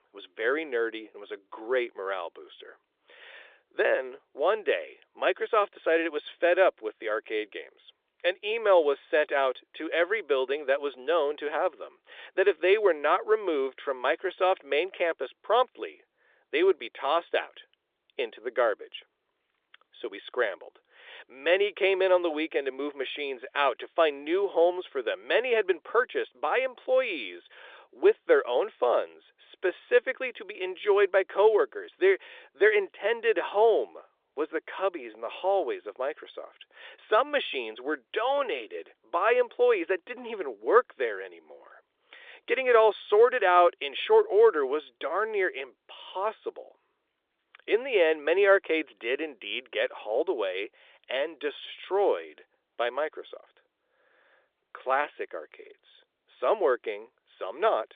It was very nerdy and was a great morale booster. Then, one day, Microsoft decided it was fed up with the arcade games. An email was sent out to every building that was known to have them, that if they were not removed from Microsoft main campus promptly, they would be tossed out into the garbage. So we scrambled. Many came in on the weekend to move machines out, to find new homes for them. Many had been purchased by employees with their own funds, specifically to be enjoyed by coworkers, their, their intended home. Was the cubbies in the hallways of Microsoft. Some machines were donated by employees that didn't even work there anymore. Getting it all sorted out in short order was darn near impossible. In the end, many arcades did indeed get hauled away and destroyed by Microsoft. Classic arcades, some working, some not,